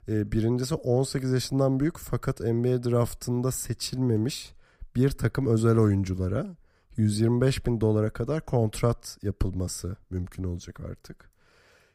Ee, ...birincisi 18 yaşından büyük fakat NBA draftında seçilmemiş... ...bir takım özel oyunculara... ...125 bin dolara kadar kontrat yapılması mümkün olacak artık...